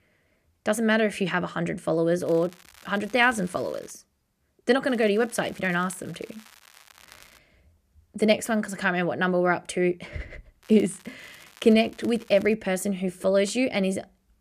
doesn't matter if you have 100 followers or 100,000 followers. They're not going to go to your website if you don't ask them to. The next one cuz I can't remember what number we're up to is connect with every person who follows you and is